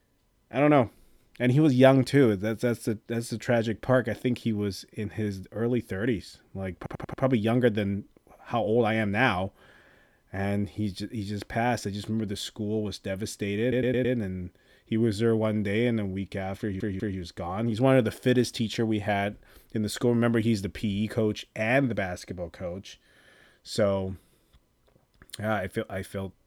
I don't know. And he was young too. That's that's the that's the tragic part. I think he was in his early 30s, like probably younger than how old I am now. And he's he just passed. I just remember the school was devastated and. He was there one day and a week after he was gone. He's one of the fittest teacher we had in the school. Remember he's the PE coach and the basketball coach. So, yeah, I felt I felt